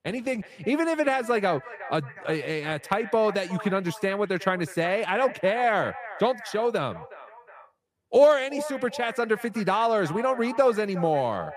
Anything, even if it has like a a, a, a typo that you can understand what they're trying to say. I don't care. Don't show them. Or any super chats under fifty dollars. We don't read those anymore.